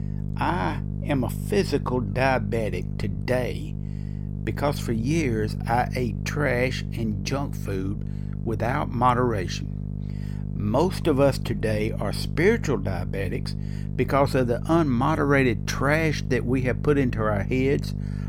I am a physical diabetic today. Because for years I ate trash and junk food without moderation. Most of us today are spiritual diabetics because of the unmoderated trash that we have put into our heads,